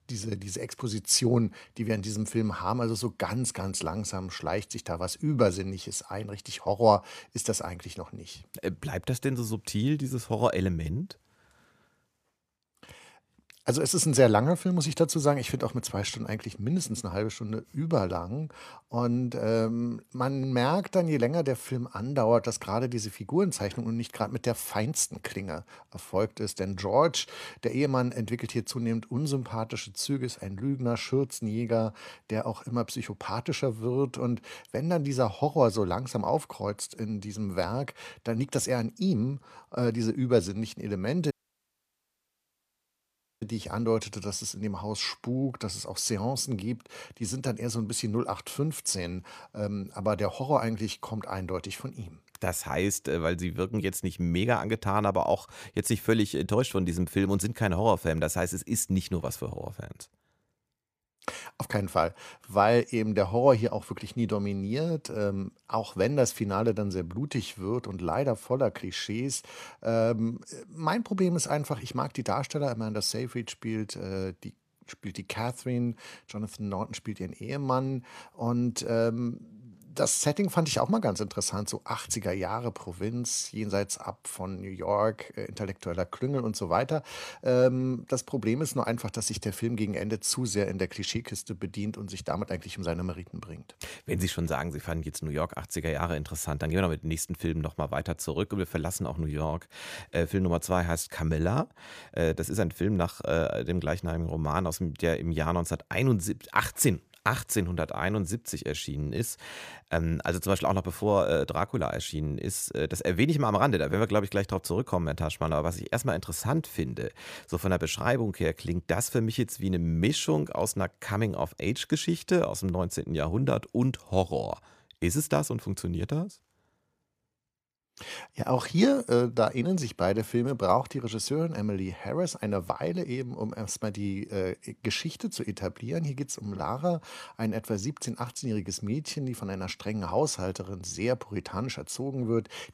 diese, diese Exposition, die wir in diesem Film haben. Also so ganz, ganz langsam schleicht sich da was Übersinnliches ein. Richtig Horror ist das eigentlich noch nicht. Bleibt das denn so subtil, dieses Horrorelement? Also es ist ein sehr langer Film, muss ich dazu sagen. Ich finde auch mit zwei Stunden eigentlich mindestens eine halbe Stunde überlang. Und ähm, man merkt dann, je länger der Film andauert, dass gerade diese Figurenzeichnung und nicht gerade mit der feinsten Klinge erfolgt ist. Denn George, der Ehemann, entwickelt hier zunehmend unsympathische Züge, ist ein lügner Schürzenjäger, der auch immer psychopathischer wird. Und wenn dann dieser Horror so langsam aufkreuzt in diesem Werk, dann liegt das eher an ihm, äh, diese übersinnlichen Elemente, die ich andeutete, dass es in dem Haus spukt. Dass es auch Seancen gibt, die sind dann eher so ein bisschen 0815. Ähm, aber der Horror eigentlich kommt eindeutig von ihm. Das heißt, weil sie wirken jetzt nicht mega angetan, aber auch jetzt nicht völlig enttäuscht von diesem Film und sind kein Horrorfilm. Das heißt, es ist nicht nur was für Horrorfans. Auf keinen Fall. Weil eben der Horror hier auch wirklich nie dominiert, ähm, auch wenn das Finale dann sehr blutig wird und leider voller Klischees. Ähm, mein Problem ist einfach, ich mag die Darsteller, immerhin das Safe Ridge spielt, äh, die spielt die Catherine, Jonathan Norton spielt ihren Ehemann und ähm das Setting fand ich auch mal ganz interessant. So 80er Jahre Provinz, jenseits ab von New York, äh, intellektueller Klüngel und so weiter. Ähm, das Problem ist nur einfach, dass sich der Film gegen Ende zu sehr in der Klischeekiste bedient und sich damit eigentlich um seine Meriten bringt. Wenn Sie schon sagen, Sie fanden jetzt New York 80er Jahre interessant, dann gehen wir noch mit dem nächsten Film noch mal weiter zurück und wir verlassen auch New York. Äh, Film Nummer zwei heißt Camilla. Äh, das ist ein Film nach äh, dem gleichnamigen Roman, aus dem, der im Jahr 1971 18... 1871 erschienen ist, also zum Beispiel auch noch bevor Dracula erschienen ist. Das erwähne ich mal am Rande, da werden wir, glaube ich, gleich drauf zurückkommen, Herr Taschmann. Aber was ich erstmal interessant finde, so von der Beschreibung her, klingt das für mich jetzt wie eine Mischung aus einer Coming-of-Age-Geschichte aus dem 19. Jahrhundert und Horror. Ist es das und funktioniert das? Ja, auch hier, äh, da erinnern sich beide Filme, braucht die Regisseurin Emily Harris eine Weile eben, um erstmal die äh, Geschichte zu etablieren. Hier geht es um Lara, ein etwa 17-18-jähriges Mädchen, die von einer strengen Haushalterin sehr puritanisch erzogen wird.